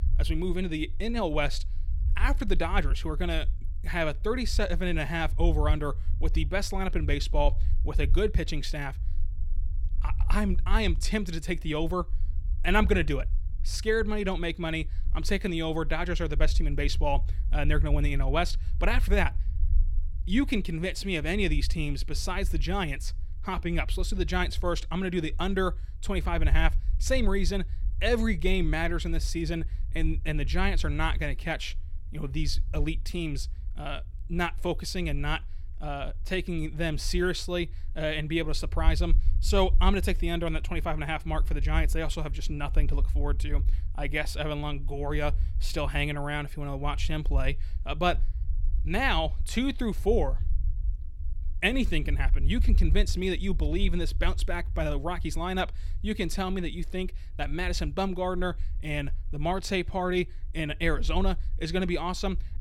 as we move into the NL West, after the Dodgers, who are gonna have a 37 and a half over-under with the best lineup in baseball, with a good pitching staff, I am I am tempted to take the over, and I'm gonna do it. Scared money, don't make money. I'm taking the over. Dodgers are the best team in baseball, uh, and they're gonna win the NL West. But after that, you can convince me of any of these teams besides the Giants hopping up. So let's do the Giants first. I'm going to do the under 25 and a half. Same reason. Every game matters in this season, and and the Giants are not going to catch you know these elite teams uh, not focusing and not uh, taking them seriously uh, and be able to surprise them. So I'm going to take the under on that 25 and a half mark for the Giants. They also have just nothing to look forward to. I guess Evan Longoria still hanging around. If you want to watch him play, uh, but. Now two through four, anything can happen. You can convince me that you believe in this bounce back by the Rockies lineup. You can tell me that you think that Madison Bumgarner and the Marte party in Arizona is going to be awesome.